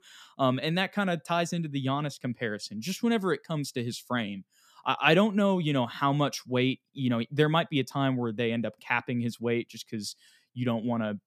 Um, and that kind of ties into the Giannis comparison, just whenever it comes to his frame. I don't know you know how much weight you know there might be a time where they end up capping his weight just because you don't want to